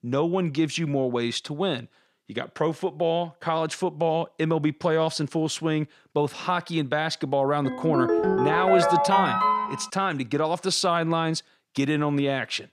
no one gives you more ways to win you got pro football college football mlb playoffs in full swing both hockey and basketball around the corner now is the time it's time to get off the sidelines, get in on the action.